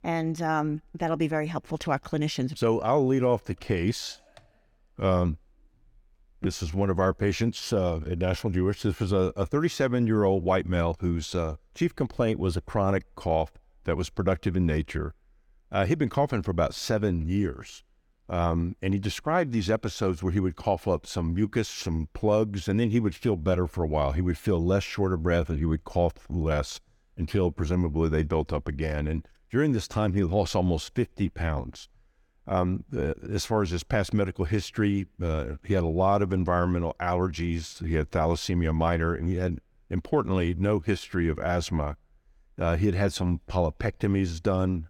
and um, that'll be very helpful to our clinicians. So, I'll lead off the case. Um. This is one of our patients uh, at National Jewish. This was a 37 year old white male whose uh, chief complaint was a chronic cough that was productive in nature. Uh, he'd been coughing for about seven years. Um, and he described these episodes where he would cough up some mucus, some plugs, and then he would feel better for a while. He would feel less short of breath and he would cough less until presumably they built up again. And during this time, he lost almost 50 pounds. Um, uh, as far as his past medical history, uh, he had a lot of environmental allergies. He had thalassemia minor, and he had, importantly, no history of asthma. Uh, he had had some polypectomies done,